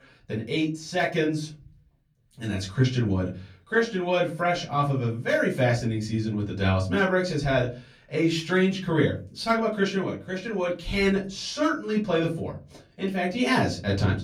than eight seconds, and that's Christian Wood. Christian Wood, fresh off of a very fascinating season with the Dallas Mavericks, has had a strange career. Let's talk about Christian Wood. Christian Wood can certainly play the four. In fact, he has at times,